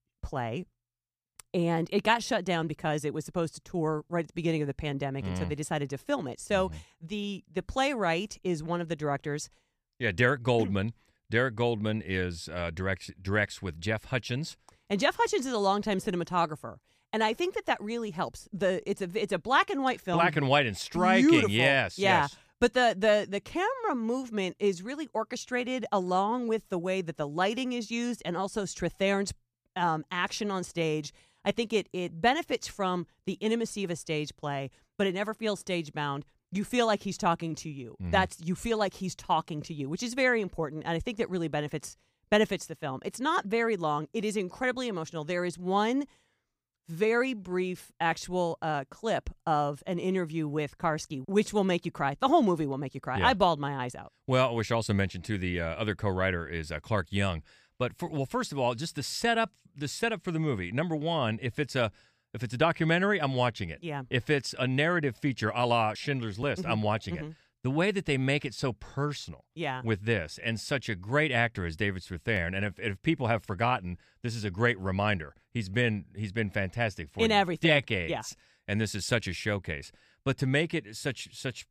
play, and it got shut down because it was supposed to tour right at the beginning of the pandemic, mm. and so they decided to film it. So mm. the, the playwright is one of the directors. Yeah, Derek Goldman. Derek Goldman is uh, directs directs with Jeff Hutchins. And Jeff Hutchins is a longtime cinematographer, and I think that that really helps. The it's a it's a black and white film, black and white and striking. Beautiful. Yes, yeah. yes. But the the the camera movement is really orchestrated, along with the way that the lighting is used, and also Strathern's um, action on stage. I think it it benefits from the intimacy of a stage play, but it never feels stage bound. You feel like he's talking to you. Mm-hmm. That's you feel like he's talking to you, which is very important, and I think that really benefits benefits the film. It's not very long. It is incredibly emotional. There is one. Very brief actual uh, clip of an interview with Karski, which will make you cry. The whole movie will make you cry. Yeah. I bawled my eyes out. Well, I we wish also mentioned to the uh, other co-writer is uh, Clark Young. But for well, first of all, just the setup, the setup for the movie. Number one, if it's a, if it's a documentary, I'm watching it. Yeah. If it's a narrative feature, a la Schindler's List, mm-hmm. I'm watching it. Mm-hmm the way that they make it so personal yeah. with this and such a great actor as David Strathairn and if, if people have forgotten this is a great reminder he's been he's been fantastic for in decades yeah. and this is such a showcase but to make it such such